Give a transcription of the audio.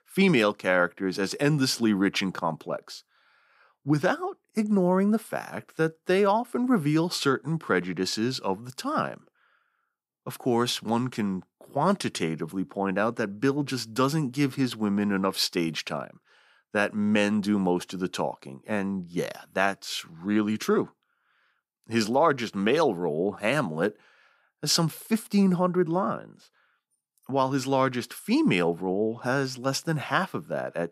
female characters as endlessly rich and complex, without ignoring the fact that they often reveal certain prejudices of the time. Of course, one can quantitatively point out that Bill just doesn't give his women enough stage time, that men do most of the talking, and yeah, that's really true. His largest male role, Hamlet, has some 1,500 lines, while his largest female role has less than half of that